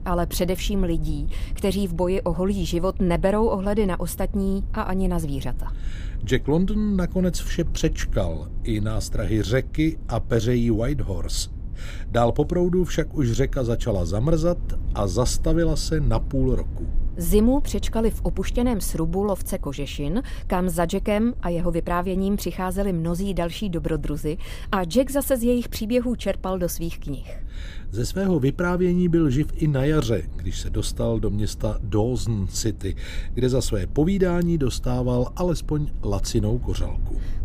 ale především lidí, kteří v boji o holý život neberou ohledy na ostatní a ani na zvířata. Jack London nakonec vše přečkal i nástrahy řeky a peřejí Whitehorse. Dál po proudu však už řeka začala zamrzat a zastavila se na půl roku. Zimu přečkali v opuštěném srubu lovce kožešin, kam za Jackem a jeho vyprávěním přicházeli mnozí další dobrodruzi a Jack zase z jejich příběhů čerpal do svých knih. Ze svého vyprávění byl živ i na jaře, když se dostal do města Dawson City, kde za své povídání dostával alespoň lacinou kořalku.